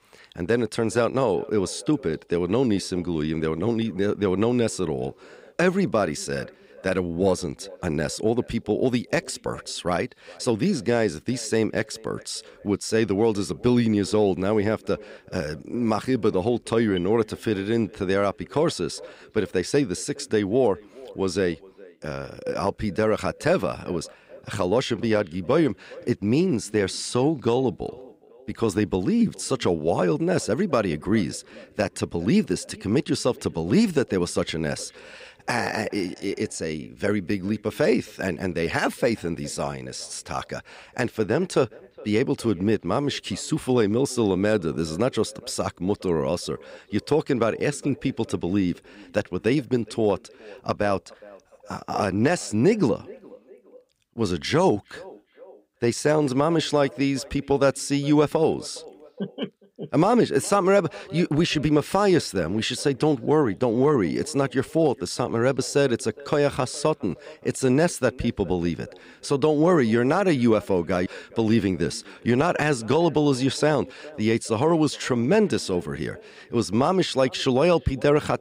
And then it turns out, no, it was stupid. There were no Nisim Guluyim, there were no There were no Ness at all. Everybody said that it wasn't a Ness. All the people, all the experts, right? So these guys, these same experts, would say the world is a billion years old. Now we have to machiba the whole Torah uh, in order to fit it into their api corsis. But if they say the Six Day War was a uh it was. It means they're so gullible because they believed such a wild wildness. Everybody agrees that to believe this, to commit yourself to believe that there was such a ness, uh, it, it's a very big leap of faith. And, and they have faith in these Zionists, Taka. And for them to be able to admit, this is not just a Psach Mutter or usser. You're talking about asking people to believe that what they've been taught about a Ness Nigla was a joke they sounds mamish like these people that see UFOs A mamish, it's you, We should be mafias them. We should say, "Don't worry, don't worry. It's not your fault." The Satmar said, "It's a koyachasotan. It's a nest that people believe it." So don't worry. You're not a UFO guy believing this. You're not as gullible as you sound. The The horror was tremendous over here. It was mamish like ha